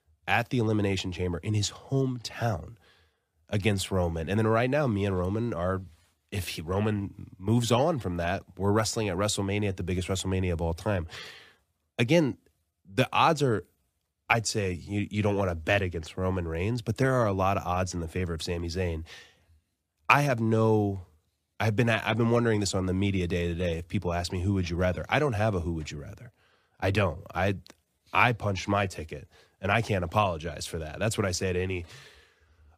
at the Elimination Chamber in his hometown against Roman. And then right now, me and Roman are. If he, Roman moves on from that, we're wrestling at WrestleMania at the biggest WrestleMania of all time. Again, the odds are—I'd say you, you don't want to bet against Roman Reigns, but there are a lot of odds in the favor of Sami Zayn. I have no—I've been—I've been wondering this on the media day today. If people ask me who would you rather, I don't have a who would you rather. I don't. I—I I punched my ticket, and I can't apologize for that. That's what I say to any.